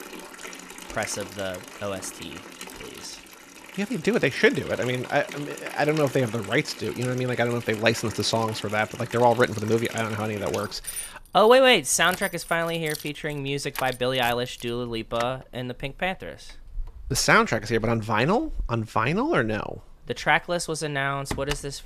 press of the ost please yeah, they do it. They should do it. I mean, I, I don't know if they have the rights to it. You know what I mean? Like, I don't know if they licensed the songs for that, but, like, they're all written for the movie. I don't know how any of that works. Oh, wait, wait. Soundtrack is finally here featuring music by Billie Eilish, Dua Lipa, and The Pink Panthers. The soundtrack is here, but on vinyl? On vinyl or no? The track list was announced. What is this